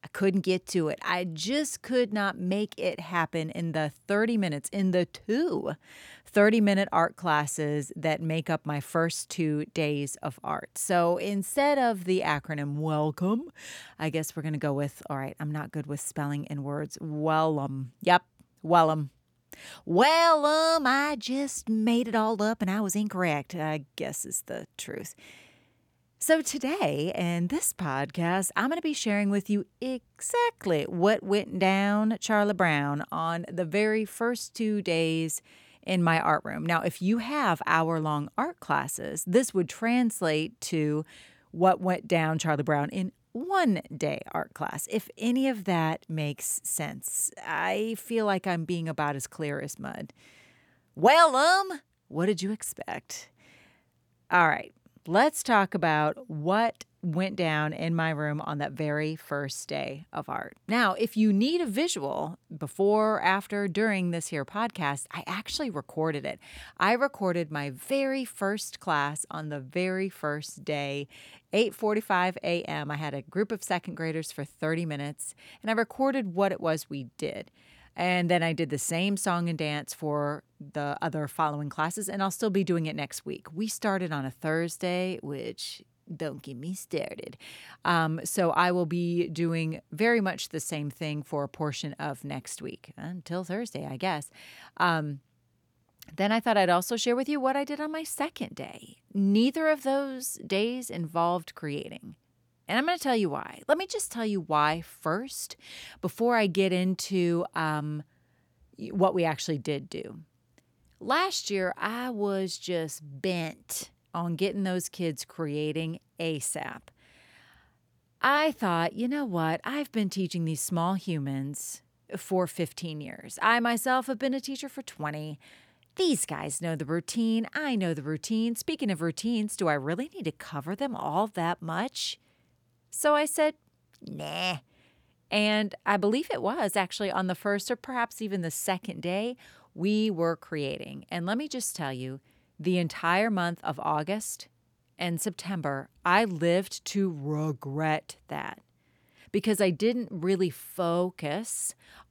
couldn't get to it i just could not make it happen in the 30 minutes in the two 30 minute art classes that make up my first two days of art so instead of the acronym welcome i guess we're going to go with all right i'm not good with spelling in words well um, yep well um well um, i just made it all up and i was incorrect i guess is the truth so, today in this podcast, I'm going to be sharing with you exactly what went down Charlie Brown on the very first two days in my art room. Now, if you have hour long art classes, this would translate to what went down Charlie Brown in one day art class, if any of that makes sense. I feel like I'm being about as clear as mud. Well, um, what did you expect? All right. Let's talk about what went down in my room on that very first day of art. Now, if you need a visual before, after, during this here podcast, I actually recorded it. I recorded my very first class on the very first day. 8:45 a.m. I had a group of second graders for 30 minutes, and I recorded what it was we did. And then I did the same song and dance for the other following classes, and I'll still be doing it next week. We started on a Thursday, which don't get me started. Um, so I will be doing very much the same thing for a portion of next week until Thursday, I guess. Um, then I thought I'd also share with you what I did on my second day. Neither of those days involved creating. And I'm going to tell you why. Let me just tell you why first before I get into um, what we actually did do. Last year, I was just bent on getting those kids creating ASAP. I thought, you know what? I've been teaching these small humans for 15 years. I myself have been a teacher for 20. These guys know the routine. I know the routine. Speaking of routines, do I really need to cover them all that much? So I said, nah. And I believe it was actually on the first or perhaps even the second day we were creating. And let me just tell you the entire month of August and September, I lived to regret that because I didn't really focus